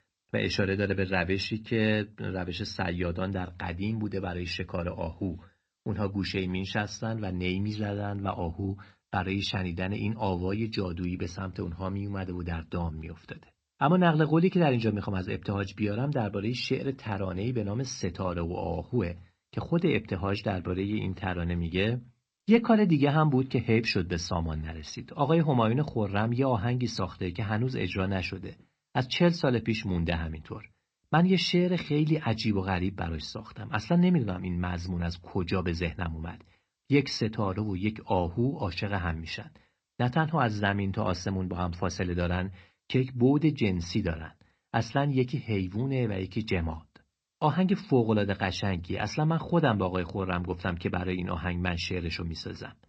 و اشاره داره به روشی که روش سیادان در قدیم بوده برای شکار آهو اونها گوشه مینشستن و نی می زدن و آهو برای شنیدن این آوای جادویی به سمت اونها می اومد و در دام می افتده. اما نقل قولی که در اینجا میخوام از ابتهاج بیارم درباره شعر ترانه به نام ستاره و آهو که خود ابتهاج درباره این ترانه میگه یک کار دیگه هم بود که هیپ شد به سامان نرسید آقای همایون خرم یه آهنگی ساخته که هنوز اجرا نشده از چل سال پیش مونده همینطور من یه شعر خیلی عجیب و غریب براش ساختم اصلا نمیدونم این مضمون از کجا به ذهنم اومد یک ستاره و یک آهو عاشق هم میشن نه تنها از زمین تا آسمون با هم فاصله دارن که یک بود جنسی دارن اصلا یکی حیوونه و یکی جماد آهنگ فوق العاده قشنگی اصلا من خودم با آقای خورم گفتم که برای این آهنگ من شعرشو میسازم